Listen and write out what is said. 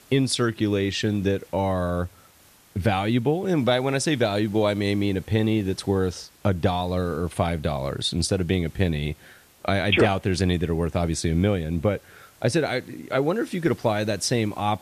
in circulation that are valuable. And by when I say valuable, I may mean a penny that's worth a dollar or five dollars instead of being a penny. I, I sure. doubt there's any that are worth obviously a million. But I said I, I wonder if you could apply that same